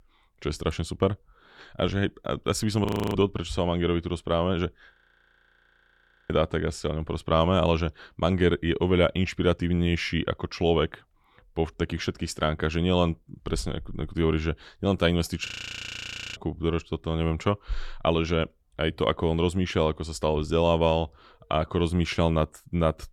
čo je strašne super. A že hej, asi by som povedal, dôvod, prečo sa o Mangerovi tu rozprávame, že nedá, tak asi o ňom porozprávame, ale že Manger je oveľa inšpiratívnejší ako človek po takých všetkých stránkach, že nielen presne, ako, ako ty hovoríš, že nielen tá investičná nákup, doreč toto, toto, neviem čo, ale že aj to, ako on rozmýšľal, ako sa stále vzdelával a ako rozmýšľal nad, nad